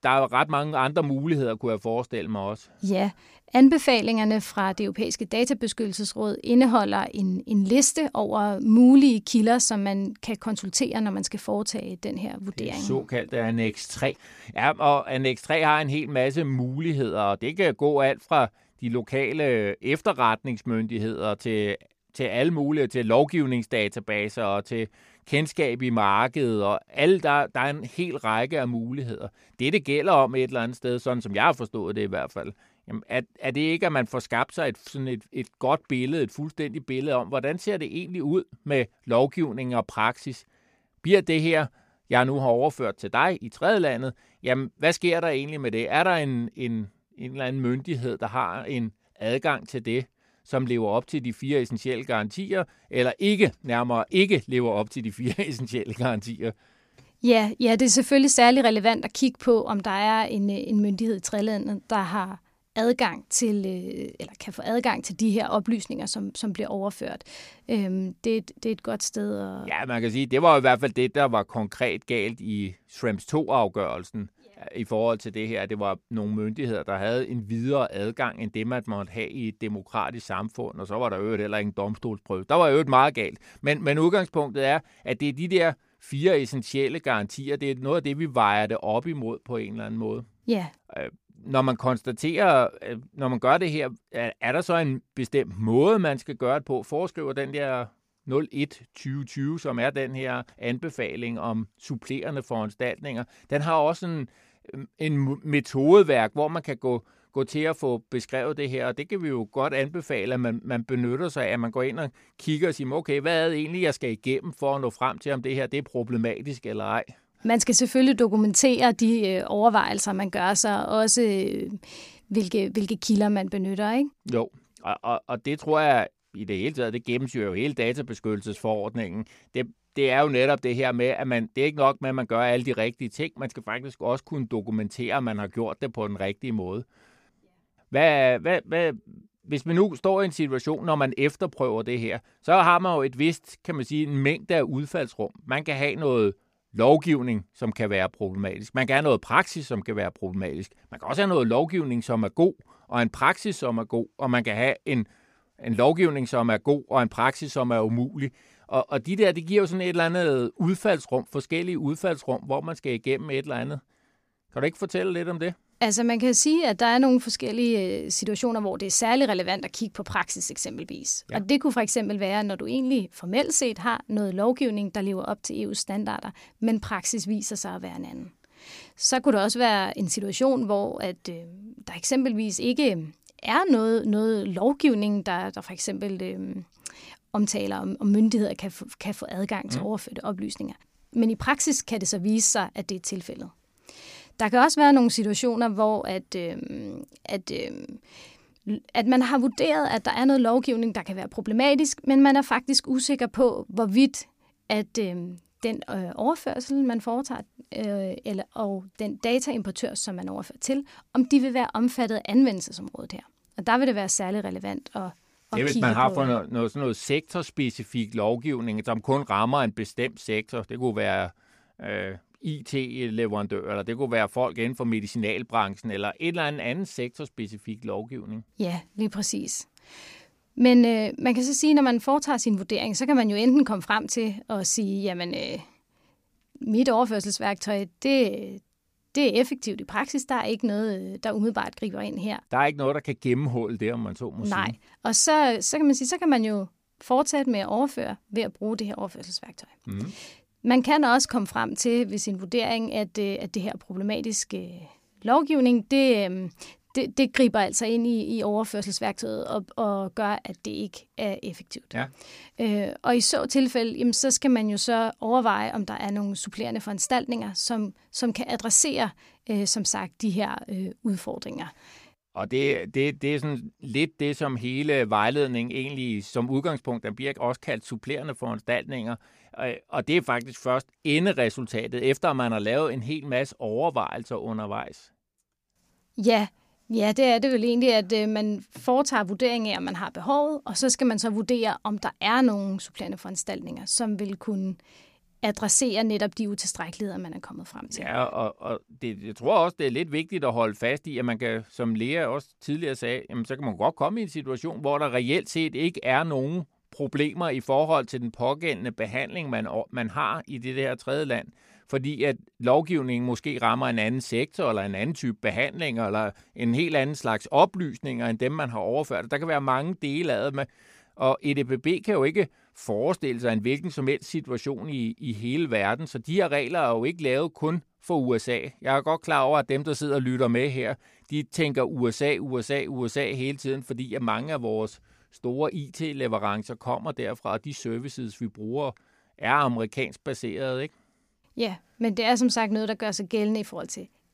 der er ret mange andre muligheder, kunne jeg forestille mig også. Ja, anbefalingerne fra det europæiske databeskyttelsesråd indeholder en, en liste over mulige kilder, som man kan konsultere, når man skal foretage den her vurdering. Det er såkaldt Annex 3. Ja, og Annex 3 har en hel masse muligheder, og det kan gå alt fra de lokale efterretningsmyndigheder til til alle mulige, til lovgivningsdatabaser og til kendskab i markedet og alle, der, der er en hel række af muligheder. Det, det gælder om et eller andet sted, sådan som jeg har forstået det i hvert fald, jamen er, er, det ikke, at man får skabt sig et, sådan et, et, godt billede, et fuldstændigt billede om, hvordan ser det egentlig ud med lovgivning og praksis? Bliver det her, jeg nu har overført til dig i tredjelandet, landet, hvad sker der egentlig med det? Er der en, en, en, en eller anden myndighed, der har en adgang til det? som lever op til de fire essentielle garantier, eller ikke, nærmere ikke lever op til de fire essentielle garantier. Ja, ja det er selvfølgelig særlig relevant at kigge på, om der er en, en myndighed i tredjelandet der har adgang til, eller kan få adgang til de her oplysninger, som, som bliver overført. Øhm, det, det er et godt sted. At... Ja, man kan sige, at det var i hvert fald det, der var konkret galt i SRAMS 2-afgørelsen i forhold til det her, at det var nogle myndigheder, der havde en videre adgang end det, man måtte have i et demokratisk samfund, og så var der jo heller ingen domstolsprøve. Der var jo øvrigt meget galt. Men, men udgangspunktet er, at det er de der fire essentielle garantier, det er noget af det, vi vejer det op imod på en eller anden måde. Ja. Yeah. Når man konstaterer, når man gør det her, er der så en bestemt måde, man skal gøre det på? Forskriver den der... 01 2020, som er den her anbefaling om supplerende foranstaltninger, den har også en, en metodeværk, hvor man kan gå, gå, til at få beskrevet det her, og det kan vi jo godt anbefale, at man, man benytter sig af, at man går ind og kigger og siger, okay, hvad er det egentlig, jeg skal igennem for at nå frem til, om det her det er problematisk eller ej? Man skal selvfølgelig dokumentere de overvejelser, man gør sig, og også hvilke, hvilke, kilder, man benytter, ikke? Jo, og, og, og, det tror jeg, i det hele taget, det gennemsyrer jo hele databeskyttelsesforordningen. Det, det er jo netop det her med, at man, det er ikke nok med, at man gør alle de rigtige ting. Man skal faktisk også kunne dokumentere, at man har gjort det på den rigtige måde. Hvad, hvad, hvad, hvis man nu står i en situation, når man efterprøver det her, så har man jo et vist, kan man sige, en mængde af udfaldsrum. Man kan have noget lovgivning, som kan være problematisk. Man kan have noget praksis, som kan være problematisk. Man kan også have noget lovgivning, som er god, og en praksis, som er god. Og man kan have en, en lovgivning, som er god, og en praksis, som er umulig. Og de der, det giver jo sådan et eller andet udfaldsrum, forskellige udfaldsrum, hvor man skal igennem et eller andet. Kan du ikke fortælle lidt om det? Altså, man kan sige, at der er nogle forskellige situationer, hvor det er særlig relevant at kigge på praksis eksempelvis. Ja. Og det kunne for eksempel være, når du egentlig formelt set har noget lovgivning, der lever op til EU's standarder, men praksis viser sig at være en anden. Så kunne det også være en situation, hvor at øh, der eksempelvis ikke er noget noget lovgivning, der, der for eksempel... Øh, omtaler om myndigheder kan få, kan få adgang til overførte oplysninger. Men i praksis kan det så vise sig, at det er tilfældet. Der kan også være nogle situationer, hvor at, øh, at, øh, at man har vurderet, at der er noget lovgivning, der kan være problematisk, men man er faktisk usikker på, hvorvidt at, øh, den øh, overførsel, man foretager, øh, eller, og den dataimportør, som man overfører til, om de vil være omfattet af anvendelsesområdet her. Og der vil det være særlig relevant at Ja, hvis man har for noget, noget, noget sektorspecifik lovgivning, som kun rammer en bestemt sektor. Det kunne være øh, IT-leverandører, eller det kunne være folk inden for medicinalbranchen, eller et eller andet, andet sektorspecifik lovgivning. Ja, lige præcis. Men øh, man kan så sige, at når man foretager sin vurdering, så kan man jo enten komme frem til at sige, jamen, øh, mit overførselsværktøj, det det er effektivt i praksis. Der er ikke noget, der umiddelbart griber ind her. Der er ikke noget, der kan gemme hul det, om man så må Nej, og så, så kan man sige, så kan man jo fortsætte med at overføre ved at bruge det her overførselsværktøj. Mm. Man kan også komme frem til ved sin vurdering, at, at det her problematiske lovgivning, det, det, det griber altså ind i, i overførselsværktøjet og gør at det ikke er effektivt. Ja. Øh, og i så tilfælde jamen, så skal man jo så overveje om der er nogle supplerende foranstaltninger, som, som kan adressere øh, som sagt de her øh, udfordringer. Og det, det, det er sådan lidt det som hele vejledningen egentlig som udgangspunkt der bliver også kaldt supplerende foranstaltninger. Og det er faktisk først enderesultatet efter at man har lavet en hel masse overvejelser undervejs. Ja. Ja, det er det er vel egentlig, at øh, man foretager vurdering af, om man har behovet, og så skal man så vurdere, om der er nogle supplerende foranstaltninger, som vil kunne adressere netop de utilstrækkeligheder, man er kommet frem til. Ja, og, og, det, jeg tror også, det er lidt vigtigt at holde fast i, at man kan, som læger også tidligere sagde, jamen, så kan man godt komme i en situation, hvor der reelt set ikke er nogen problemer i forhold til den pågældende behandling, man, man har i det her tredje land fordi at lovgivningen måske rammer en anden sektor eller en anden type behandling eller en helt anden slags oplysninger, end dem, man har overført. Og der kan være mange af det med. Og EDPB kan jo ikke forestille sig en hvilken som helst situation i, i hele verden, så de her regler er jo ikke lavet kun for USA. Jeg er godt klar over, at dem, der sidder og lytter med her, de tænker USA, USA, USA hele tiden, fordi at mange af vores store IT-leverancer kommer derfra, og de services, vi bruger, er amerikansk baseret, ikke? Ja, men det er som sagt noget, der gør sig gældende i forhold til